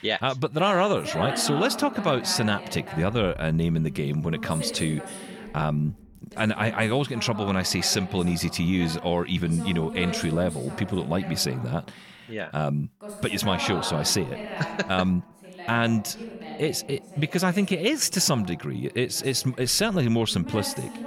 Yeah, uh, but there are others, right? So let's talk about Synaptic, the other uh, name in the game when it comes to, um, and I, I always get in trouble when I say simple and easy to use, or even you know entry level. People don't like me saying that. Yeah, um, but it's my show, so I say it, um, and it's it, because I think it is to some degree. It's it's it's certainly more simplistic.